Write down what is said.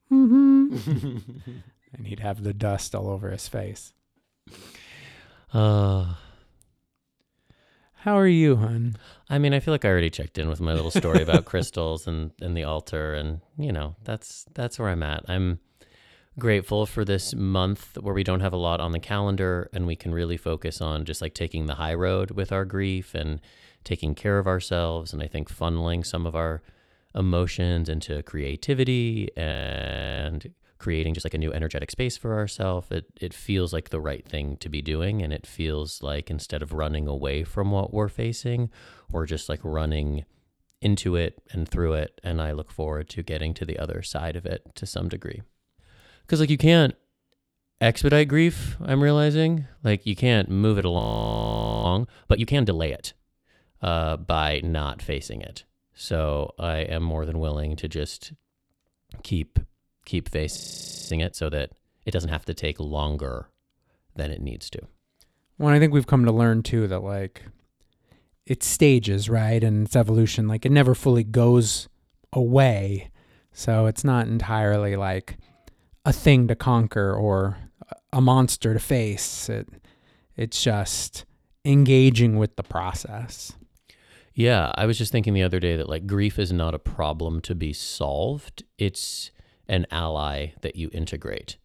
And he'd have the dust all over his face. Uh, How are you, hon? I mean, I feel like I already checked in with my little story about crystals and, and the altar. And, you know, that's, that's where I'm at. I'm grateful for this month where we don't have a lot on the calendar and we can really focus on just like taking the high road with our grief and taking care of ourselves. And I think funneling some of our emotions into creativity and creating just like a new energetic space for ourselves it it feels like the right thing to be doing and it feels like instead of running away from what we're facing or just like running into it and through it and I look forward to getting to the other side of it to some degree because like you can't expedite grief I'm realizing like you can't move it along but you can delay it uh, by not facing it. so I am more than willing to just keep, keep facing it so that it doesn't have to take longer than it needs to. Well I think we've come to learn too that like it's stages, right? And it's evolution. Like it never fully goes away. So it's not entirely like a thing to conquer or a monster to face. It it's just engaging with the process. Yeah. I was just thinking the other day that like grief is not a problem to be solved. It's an ally that you integrate,